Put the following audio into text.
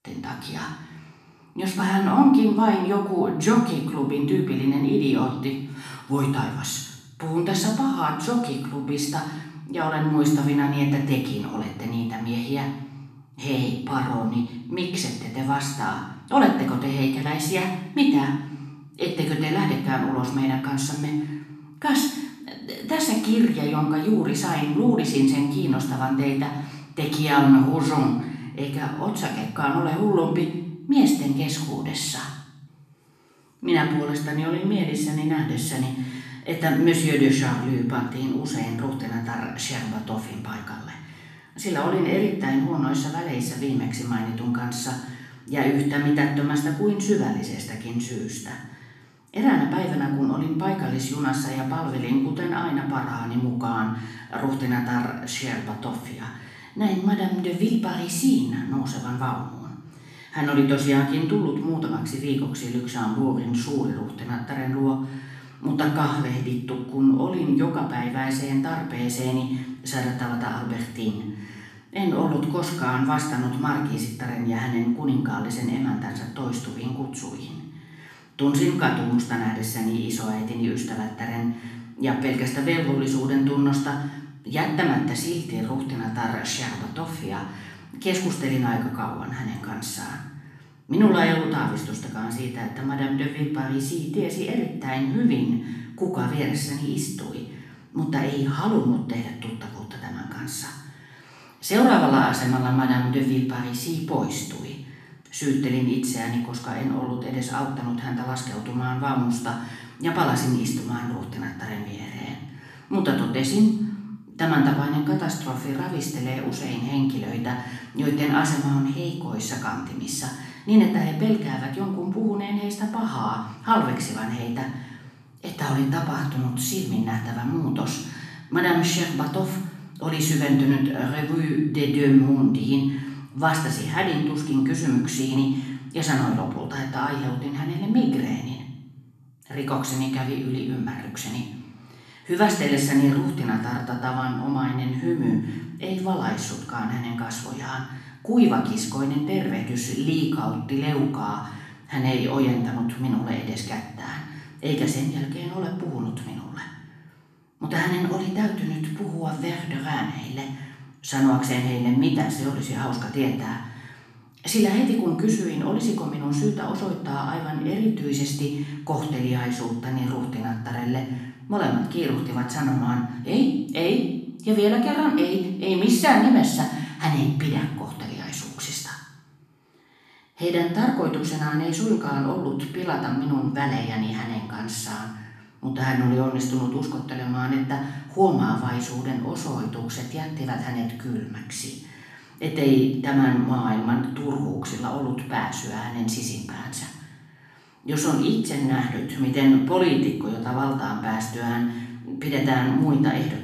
takia. Jospa hän onkin vain joku jockeyklubin tyypillinen idiootti. Voi taivas, puhun tässä pahaa jockeyklubista ja olen muistavina niin, että tekin olette niitä miehiä. Hei, paroni, miksette te vastaa? Oletteko te heikäläisiä? Mitä? ettekö te lähdekään ulos meidän kanssamme. Kas, tässä kirja, jonka juuri sain, luulisin sen kiinnostavan teitä. Tekijä on Rougeon, eikä otsakekkaan ole hullumpi, miesten keskuudessa. Minä puolestani olin mielissäni nähdessäni, että Monsieur de Charlie pantiin usein ruhtinatar Sherbatoffin paikalle sillä olin erittäin huonoissa väleissä viimeksi mainitun kanssa ja yhtä mitättömästä kuin syvällisestäkin syystä. Eräänä päivänä, kun olin paikallisjunassa ja palvelin kuten aina parhaani mukaan ruhtinatar Toffia, näin Madame de siinä nousevan vaunuun. Hän oli tosiaankin tullut muutamaksi viikoksi vuorin suuriruhtinattaren luo, mutta kahlehdittu, kun olin jokapäiväiseen tarpeeseeni saada tavata Albertin. En ollut koskaan vastannut markiisittaren ja hänen kuninkaallisen emäntänsä toistuviin kutsuihin. Tunsin katumusta nähdessäni isoäitini ystävättären ja pelkästä velvollisuuden tunnosta jättämättä silti ruhtinatar Sherba Keskustelin aika kauan hänen kanssaan. Minulla ei ollut taavistustakaan siitä, että Madame de Villeparisi tiesi erittäin hyvin, kuka vieressäni istui, mutta ei halunnut tehdä tuttavuutta tämän kanssa. Seuraavalla asemalla Madame de Villeparisi poistui. Syyttelin itseäni, koska en ollut edes auttanut häntä laskeutumaan vaunusta, ja palasin istumaan ruhtinattaren viereen. Mutta totesin, Tämän tapainen katastrofi ravistelee usein henkilöitä, joiden asema on heikoissa kantimissa, niin että he pelkäävät jonkun puhuneen heistä pahaa, halveksivan heitä. Että oli tapahtunut silminnähtävä muutos. Madame Sherbatov oli syventynyt Revue des deux mondes, vastasi hädin tuskin kysymyksiini ja sanoi lopulta, että aiheutin hänelle migreenin. Rikokseni kävi yli ymmärrykseni. Hyvästellessäni ruhtina tavan omainen hymy ei valaissutkaan hänen kasvojaan. Kuivakiskoinen tervehdys liikautti leukaa. Hän ei ojentanut minulle edes kättään, eikä sen jälkeen ole puhunut minulle. Mutta hänen oli täytynyt puhua verdräneille. Sanoakseen heille mitä, se olisi hauska tietää. Sillä heti kun kysyin, olisiko minun syytä osoittaa aivan erityisesti kohteliaisuuttani ruhtinattarelle, molemmat kiiruhtivat sanomaan ei, ei, ja vielä kerran ei, ei missään nimessä hän ei pidä kohteliaisuuksista. Heidän tarkoituksenaan ei suinkaan ollut pilata minun välejäni hänen kanssaan. Mutta hän oli onnistunut uskottelemaan, että huomaavaisuuden osoitukset jättivät hänet kylmäksi, ettei tämän maailman turhuuksilla ollut pääsyä hänen sisimpäänsä. Jos on itse nähnyt, miten poliitikko, jota valtaan päästyään, pidetään muita